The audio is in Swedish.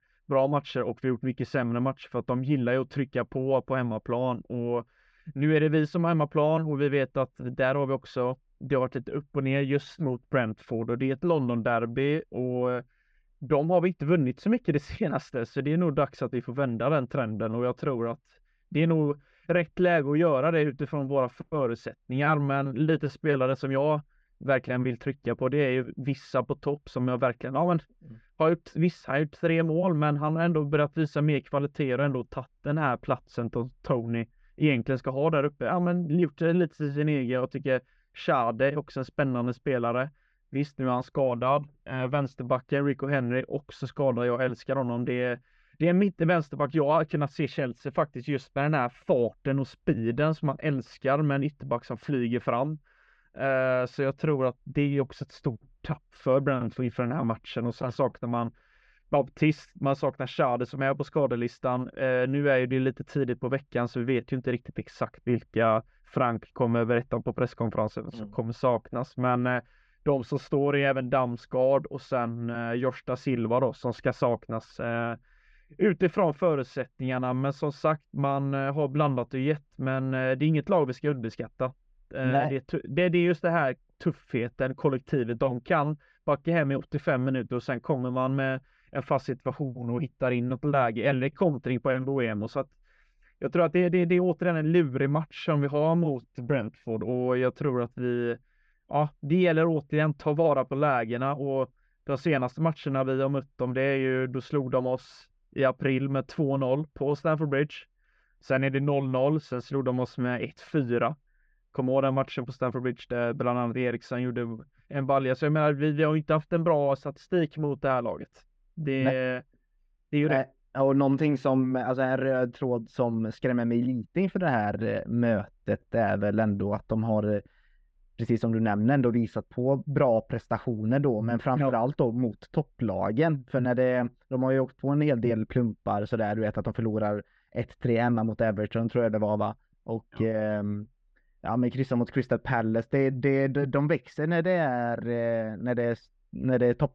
bra matcher och vi har gjort mycket sämre matcher för att de gillar ju att trycka på på hemmaplan och nu är det vi som har plan och vi vet att där har vi också Det har varit lite upp och ner just mot Brentford och det är ett London derby och De har vi inte vunnit så mycket det senaste så det är nog dags att vi får vända den trenden och jag tror att Det är nog Rätt läge att göra det utifrån våra förutsättningar men lite spelare som jag Verkligen vill trycka på det är ju vissa på topp som jag verkligen ja, men har gjort, vissa, har tre mål men han har ändå börjat visa mer kvalitet och ändå tagit den här platsen till Tony egentligen ska ha där uppe. Ja, men gjort det lite till sin egen och tycker Kjade är också en spännande spelare. Visst, nu är han skadad. Vänsterbacken, Rico Henry, också skadar, Jag älskar honom. Det är, det är mitt i vänsterback Jag har kunnat se Chelsea faktiskt just med den här farten och spiden som man älskar med en ytterback som flyger fram. Så jag tror att det är också ett stort tapp för Brentford inför den här matchen och sen saknar man Baptist, man saknar Shadi som är på skadelistan. Eh, nu är det ju lite tidigt på veckan så vi vet ju inte riktigt exakt vilka Frank kommer berätta om på presskonferensen som mm. kommer saknas. Men eh, de som står är även Damsgard och sen eh, Jorsta Silva då som ska saknas. Eh, utifrån förutsättningarna men som sagt man eh, har blandat och gett men eh, det är inget lag vi ska underskatta. Eh, det, det, det är just det här tuffheten, kollektivet, de kan backa hem i 85 minuter och sen kommer man med en fast situation och hittar in något läge eller kontring på en bohem så att jag tror att det är, det är återigen en lurig match som vi har mot Brentford och jag tror att vi, ja, det gäller återigen att ta vara på lägena och de senaste matcherna vi har mött dem, det är ju då slog de oss i april med 2-0 på Stamford Bridge. Sen är det 0-0, sen slog de oss med 1-4. Kommer den matchen på Stamford Bridge där bland annat Eriksson gjorde en balja? Så alltså jag menar, vi, vi har inte haft en bra statistik mot det här laget. Det, men, det är ju det. Äh, och som, alltså en röd tråd som skrämmer mig lite inför det här mötet är väl ändå att de har, precis som du nämnde ändå visat på bra prestationer då, men framför allt ja. då mot topplagen. För när det, de har ju åkt på en hel del plumpar sådär, du vet att de förlorar 1-3 hemma mot Everton, tror jag det var va? Och ja. Ja, men kryssar mot Crystal Palace, det, det, de, de växer när det, är, när, det är, när det är